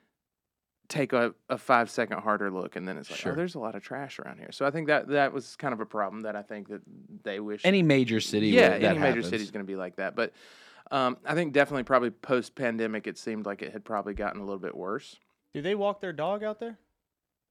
take a, a five second harder look and then it's like, sure. Oh, there's a lot of trash around here. So I think that that was kind of a problem that I think that they wish Any major city. Yeah, would, yeah that any that major happens. city's gonna be like that. But um, I think definitely probably post pandemic it seemed like it had probably gotten a little bit worse. Do they walk their dog out there